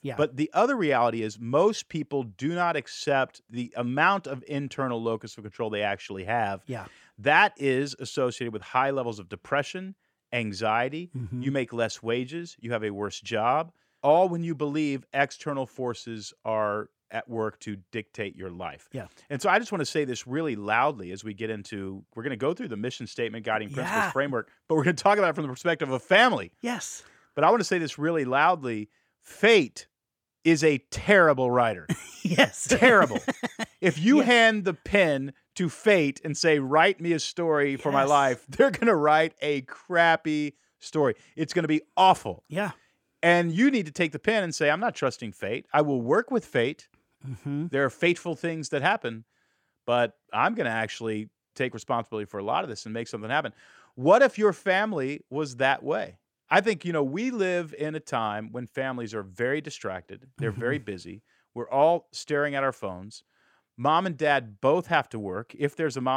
Yeah. But the other reality is most people do not accept the amount of internal locus of control they actually have. Yeah. That is associated with high levels of depression, anxiety, mm-hmm. you make less wages, you have a worse job, all when you believe external forces are at work to dictate your life. Yeah. And so I just want to say this really loudly as we get into we're going to go through the mission statement guiding principles yeah. framework, but we're going to talk about it from the perspective of a family. Yes. But I want to say this really loudly. Fate is a terrible writer. yes. Terrible. If you yes. hand the pen to fate and say, write me a story for yes. my life, they're going to write a crappy story. It's going to be awful. Yeah. And you need to take the pen and say, I'm not trusting fate. I will work with fate. Mm-hmm. There are fateful things that happen, but I'm going to actually take responsibility for a lot of this and make something happen. What if your family was that way? I think you know we live in a time when families are very distracted. They're very busy. We're all staring at our phones. Mom and dad both have to work. If there's a